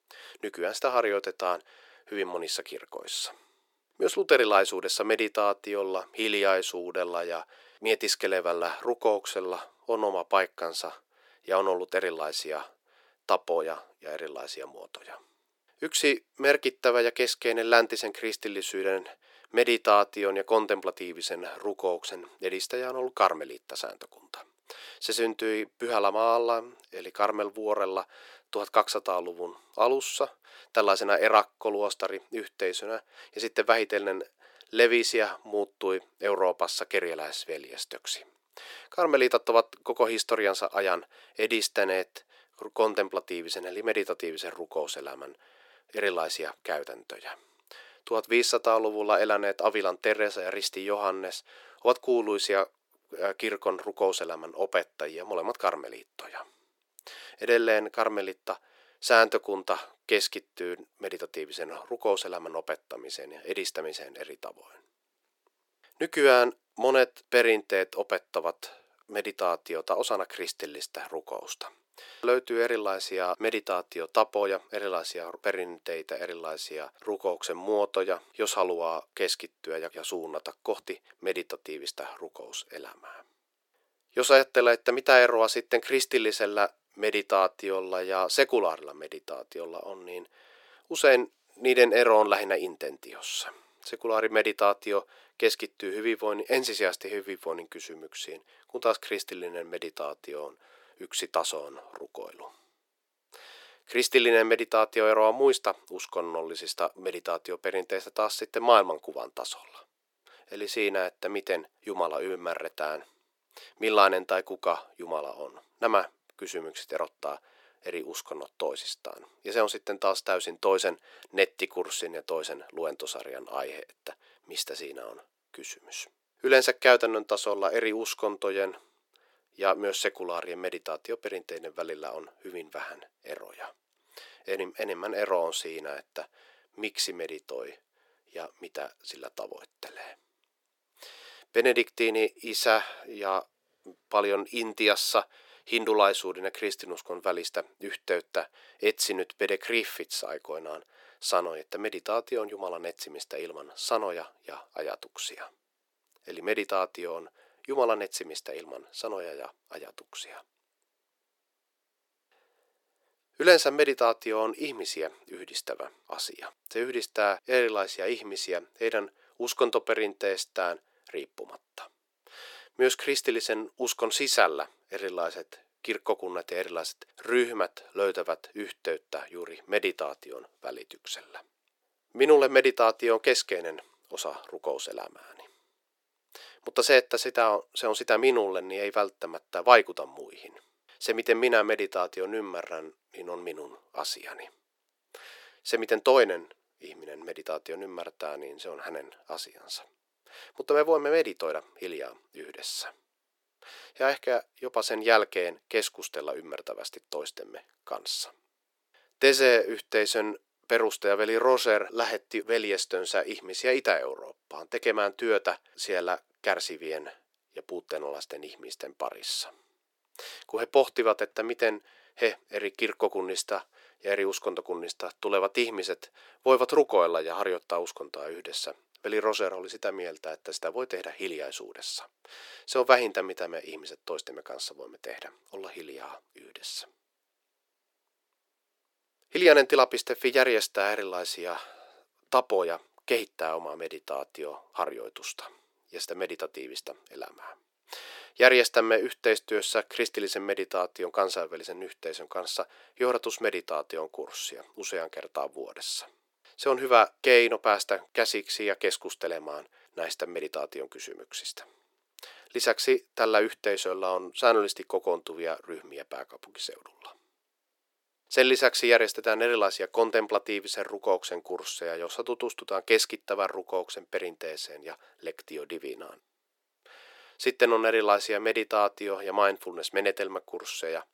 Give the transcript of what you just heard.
nykyään sitä harjoitetaan hyvin monissa kirkoissa. Myös luterilaisuudessa meditaatiolla, hiljaisuudella ja mietiskelevällä rukouksella on oma paikkansa ja on ollut erilaisia tapoja ja erilaisia muotoja. Yksi merkittävä ja keskeinen läntisen kristillisyyden meditaation ja kontemplatiivisen rukouksen edistäjä on ollut Karmeliittasääntökunta. Se syntyi Pyhällä maalla eli Karmelvuorella 1200-luvun alussa tällaisena erakkoluostariyhteisönä ja sitten vähitellen levisiä muuttui Euroopassa kerjäläisveljestöksi. Karmeliitat ovat koko historiansa ajan edistäneet kontemplatiivisen eli meditatiivisen rukouselämän erilaisia käytäntöjä. 1500-luvulla eläneet Avilan Teresa ja Risti Johannes ovat kuuluisia kirkon rukouselämän opettajia, molemmat karmeliittoja. Edelleen karmelitta sääntökunta keskittyy meditatiivisen rukouselämän opettamiseen ja edistämiseen eri tavoin. Nykyään monet perinteet opettavat meditaatiota osana kristillistä rukousta. Löytyy erilaisia meditaatiotapoja, erilaisia perinteitä, erilaisia rukouksen muotoja, jos haluaa keskittyä ja suunnata kohti meditatiivista rukouselämää. Jos ajattelee, että mitä eroa sitten kristillisellä Meditaatiolla ja sekulaarilla meditaatiolla on niin usein niiden ero on lähinnä intentiossa. Sekulaari meditaatio keskittyy hyvinvoinnin ensisijaisesti hyvinvoinnin kysymyksiin, kun taas kristillinen meditaatio on yksi tason rukoilu. Kristillinen meditaatio eroaa muista uskonnollisista meditaatioperinteistä taas sitten maailmankuvan tasolla. Eli siinä, että miten Jumala ymmärretään, millainen tai kuka Jumala on. Nämä kysymykset erottaa eri uskonnot toisistaan. Ja se on sitten taas täysin toisen nettikurssin ja toisen luentosarjan aihe, että mistä siinä on kysymys. Yleensä käytännön tasolla eri uskontojen ja myös sekulaarien meditaatioperinteiden välillä on hyvin vähän eroja. En, enemmän ero on siinä, että miksi meditoi ja mitä sillä tavoittelee. Benediktiini isä ja paljon Intiassa hindulaisuuden ja kristinuskon välistä yhteyttä etsinyt Bede Griffiths aikoinaan sanoi, että meditaatio on Jumalan etsimistä ilman sanoja ja ajatuksia. Eli meditaatio on Jumalan etsimistä ilman sanoja ja ajatuksia. Yleensä meditaatio on ihmisiä yhdistävä asia. Se yhdistää erilaisia ihmisiä heidän uskontoperinteestään riippumatta myös kristillisen uskon sisällä erilaiset kirkkokunnat ja erilaiset ryhmät löytävät yhteyttä juuri meditaation välityksellä. Minulle meditaatio on keskeinen osa rukouselämääni. Mutta se että sitä on, se on sitä minulle, niin ei välttämättä vaikuta muihin. Se miten minä meditaation ymmärrän, niin on minun asiani. Se miten toinen ihminen meditaation ymmärtää, niin se on hänen asiansa mutta me voimme meditoida hiljaa yhdessä. Ja ehkä jopa sen jälkeen keskustella ymmärtävästi toistemme kanssa. Tese-yhteisön perustajaveli Roser lähetti veljestönsä ihmisiä Itä-Eurooppaan tekemään työtä siellä kärsivien ja puutteenolaisten ihmisten parissa. Kun he pohtivat, että miten he eri kirkkokunnista ja eri uskontokunnista tulevat ihmiset voivat rukoilla ja harjoittaa uskontaa yhdessä Veli Roser oli sitä mieltä, että sitä voi tehdä hiljaisuudessa. Se on vähintä, mitä me ihmiset toistemme kanssa voimme tehdä, olla hiljaa yhdessä. Hiljainen tila.fi järjestää erilaisia tapoja kehittää omaa meditaatioharjoitusta ja sitä meditatiivista elämää. Järjestämme yhteistyössä kristillisen meditaation kansainvälisen yhteisön kanssa johdatusmeditaation kurssia usean kertaan vuodessa. Se on hyvä keino päästä käsiksi ja keskustelemaan näistä meditaation kysymyksistä. Lisäksi tällä yhteisöllä on säännöllisesti kokoontuvia ryhmiä pääkaupunkiseudulla. Sen lisäksi järjestetään erilaisia kontemplatiivisen rukouksen kursseja, jossa tutustutaan keskittävän rukouksen perinteeseen ja lektiodivinaan. Sitten on erilaisia meditaatio- ja mindfulness-menetelmäkursseja.